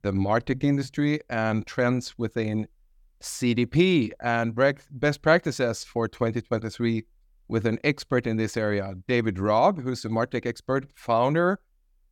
the Martech industry and trends within CDP and best practices for 2023 with an expert in this area, David Robb, who's a Martech expert, founder,